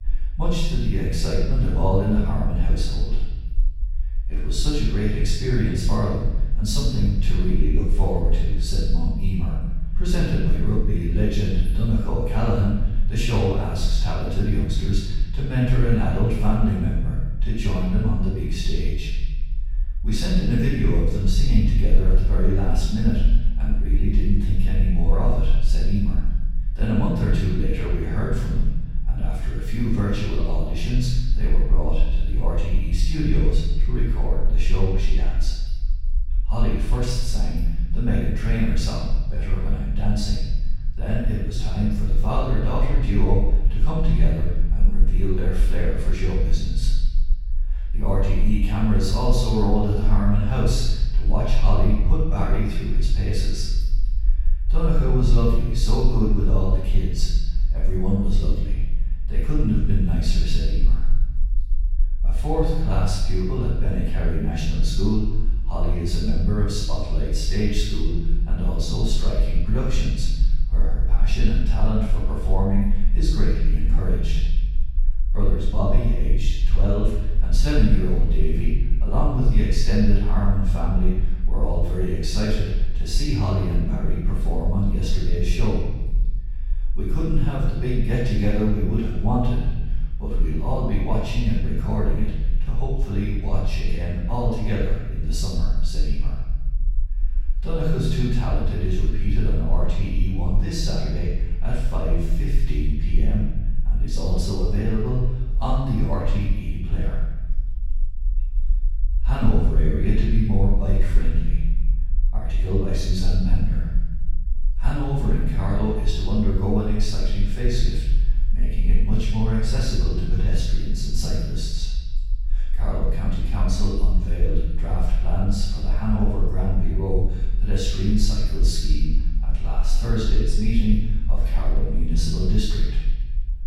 much to the excitement of all in the Harmon household. It was such a great experience for them and something to really look forward to, said Mum Emer. Presented by rugby legend Dunacho Callaghan, the show asks talented youngsters to mentor an adult family member. To join them on the big stage. We sent in a video of them singing together at the very last minute and really didn't think any more of it, said Emer. Then a month or two later, we heard from them, and after a few virtual auditions, they were brought to the RTE studios to record the show, she adds. Holly first sang the Megan Trainer song, Better When I'm Dancing. Then it was time for the father daughter duo to come together and reveal their flair for show business. The RTE cameras also rolled at the Harmon House to watch Holly put Barry through his paces. Dunaka was lovely, so good with all the kids. Everyone was lovely. They couldn't have been nicer, said Emer. A fourth class pupil at Benekery National School, Holly is a member of Spotlight Stage School and also Striking Productions, where her passion and talent for performing is greatly encouraged. Brothers Bobby, aged twelve, and seven-year-old Davy, along with the extended Harmon family, were all very excited to see Holly and Barry perform on yesterday's show. We couldn't have the big get-together we would have wanted, but we'll all be watching and recording it to hopefully watch again all together in the summer," said Emer. Dunachus, too talented, is repeated on RTE One this Saturday at 5:15 p.m and is also available on the RTE player. Hanover area to be more bike friendly. Article by Suzanne Pender. Hanover in Carlow is to undergo an exciting facelift, making it much more accessible to pedestrians and cyclists. Carlow County Council unveiled draft plans for the Hanover Granby Row pedestrian cycle scheme at last Thursday's meeting of Carlow Municipal District.